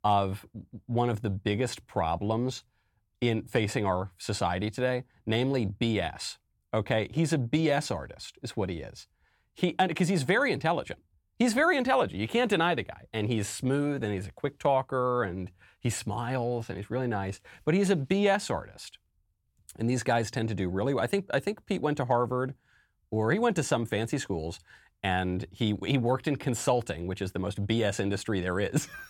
of one of the biggest problems in facing our society today, namely BS. Okay. He's a BS artist is what he is. He, and, cause he's very intelligent. He's very intelligent. You can't deny the guy and he's smooth and he's a quick talker and he smiles and he's really nice, but he's a BS artist. And these guys tend to do really well. I think, I think Pete went to Harvard or he went to some fancy schools and he, he worked in consulting, which is the most BS industry there is.